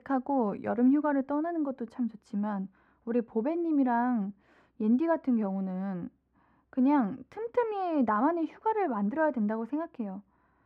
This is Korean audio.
여름 휴가를 떠나는 것도 참 좋지만 우리 보배 님이랑 옌디 같은 경우는 그냥 틈틈이 나만의 휴가를 만들어야 된다고 생각해요.